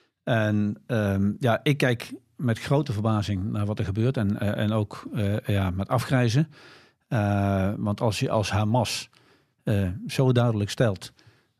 En uh, ja, ik kijk met grote verbazing naar wat er gebeurt. En, uh, en ook uh, ja, met afgrijzen. Uh, want als je als Hamas uh, zo duidelijk stelt.